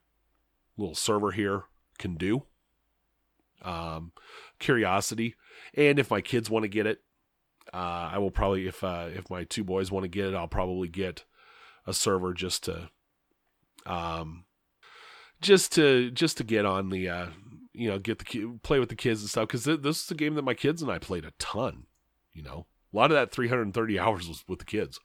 little server here can do. Um, curiosity. And if my kids want to get it, uh, I will probably, if, uh, if my two boys want to get it, I'll probably get a server just to, um, just to, just to get on the, uh, you know, get the, play with the kids and stuff. Cause this is a game that my kids and I played a ton, you know, a lot of that 330 hours was with the kids.